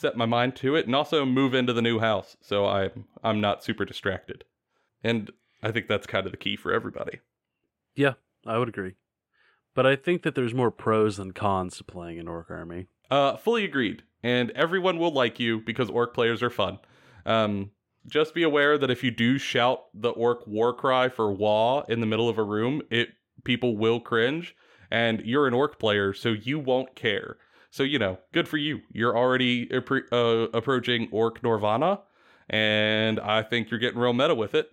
my mind to it and also move into the new house, so I I'm, I'm not super distracted. And I think that's kind of the key for everybody. Yeah, I would agree. But I think that there's more pros than cons to playing an orc army. Uh fully agreed. And everyone will like you because orc players are fun. Um, just be aware that if you do shout the orc war cry for wah in the middle of a room, it people will cringe and you're an orc player, so you won't care. So you know, good for you. You're already uh, approaching Orc Nirvana, and I think you're getting real meta with it,